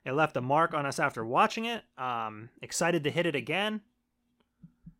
it left a mark on us after watching it. Um, excited to hit it again.